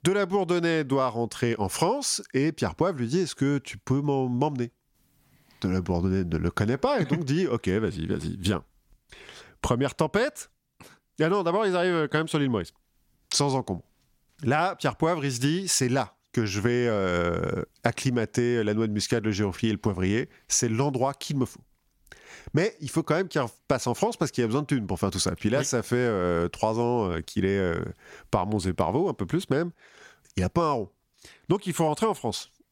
De la Bourdonnais doit rentrer en France et Pierre Poivre lui dit est-ce que tu peux m'emmener? De la Bourdonnais ne le connaît pas et donc dit Ok, vas-y, vas-y viens. Première tempête. Ah non, d'abord, ils arrivent quand même sur l'île Maurice, sans encombre. Là, Pierre Poivre, il se dit C'est là que je vais euh, acclimater la noix de muscade, le géoflier et le poivrier. C'est l'endroit qu'il me faut. Mais il faut quand même qu'il passe en France parce qu'il y a besoin de thunes pour faire tout ça. Puis là, oui. ça fait euh, trois ans qu'il est euh, par Mons et par Vaux, un peu plus même. Il y a pas un rond. Donc, il faut rentrer en France.